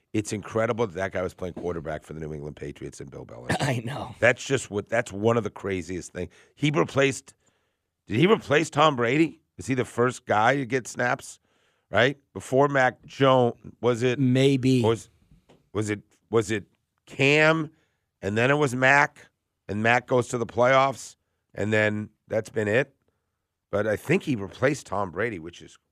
It's incredible that that guy was playing quarterback for the New England Patriots and Bill Belichick. I know. That's just what, that's one of the craziest things. He replaced, did he replace Tom Brady? Is he the first guy to get snaps, right? Before Mac Jones, was it? Maybe. Was, was it, was it Cam and then it was mac and mac goes to the playoffs and then that's been it but i think he replaced tom brady which is